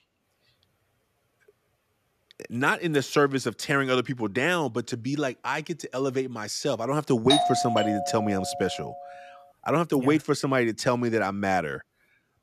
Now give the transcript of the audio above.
Not in the service of tearing other people down, but to be like, I get to elevate myself. I don't have to wait for somebody to tell me I'm special. I don't have to wait for somebody to tell me that I matter